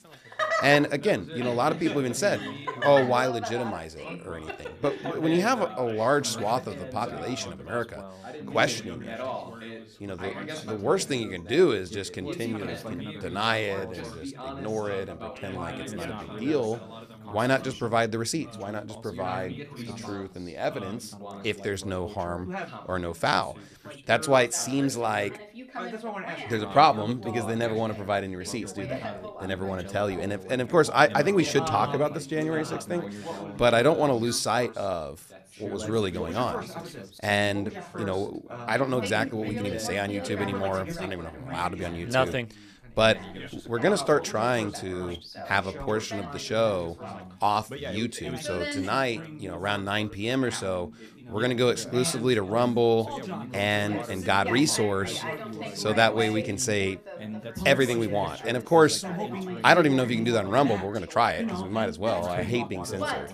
And again, you know, a lot of people even said, Oh, why legitimize it or anything? But w- when you have a, a large swath of the population of America questioning it, you know the the worst thing you can do is just continue to con- deny it and just ignore it and pretend like it's not a big deal. Why not just provide the receipts? Why not just provide the truth and the evidence? If there's no harm or no foul, that's why it seems like there's a problem because they never want to provide any receipts, do they? They never want to tell you. And if, and of course, I, I think we should talk about this January 6th thing, but I don't want to lose sight of what was really going on. And, you know, I don't know exactly what we can even say on YouTube anymore. I don't even know if I'm allowed to be on YouTube. Nothing. But we're going to start trying to have a portion of the show off YouTube. So tonight, you know, around 9 p.m. or so, we're going to go exclusively to Rumble and, and God Resource. So that way we can say everything we want. And of course, I don't even know if you can do that on Rumble, but we're gonna try it because we might as well. I hate being censored.